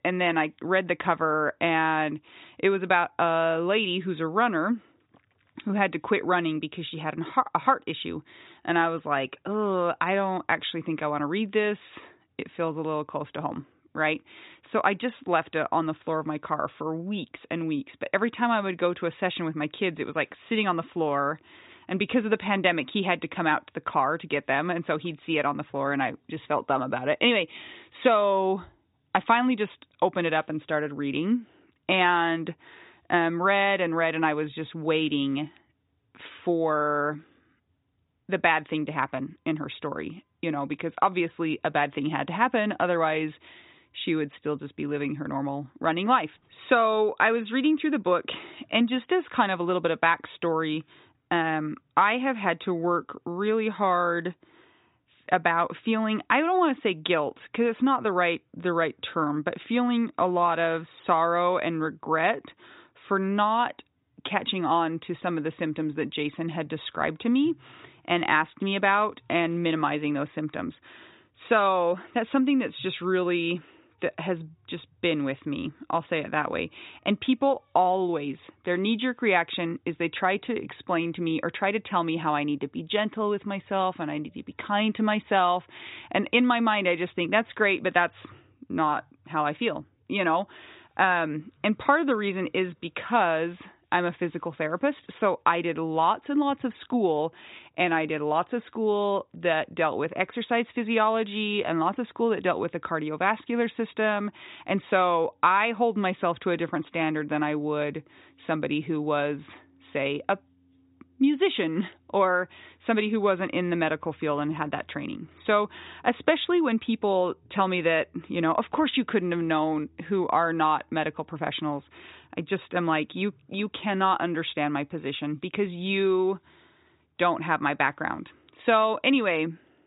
and then I read the cover, and it was about a lady who's a runner who had to quit running because she had a heart issue. And I was like, oh, I don't actually think I want to read this. It feels a little close to home, right? So, I just left it on the floor of my car for weeks and weeks. But every time I would go to a session with my kids, it was like sitting on the floor. And because of the pandemic, he had to come out to the car to get them. And so he'd see it on the floor, and I just felt dumb about it. Anyway, so. I finally just opened it up and started reading and um, read and read. And I was just waiting for the bad thing to happen in her story, you know, because obviously a bad thing had to happen. Otherwise, she would still just be living her normal running life. So I was reading through the book, and just as kind of a little bit of backstory, um, I have had to work really hard about feeling I don't want to say guilt because it's not the right the right term but feeling a lot of sorrow and regret for not catching on to some of the symptoms that Jason had described to me and asked me about and minimizing those symptoms so that's something that's just really that has just been with me. I'll say it that way. And people always, their knee jerk reaction is they try to explain to me or try to tell me how I need to be gentle with myself and I need to be kind to myself. And in my mind, I just think that's great, but that's not how I feel, you know? Um, and part of the reason is because. I'm a physical therapist, so I did lots and lots of school, and I did lots of school that dealt with exercise physiology and lots of school that dealt with the cardiovascular system. And so I hold myself to a different standard than I would somebody who was, say, a musician or somebody who wasn't in the medical field and had that training so especially when people tell me that you know of course you couldn't have known who are not medical professionals i just am like you you cannot understand my position because you don't have my background so anyway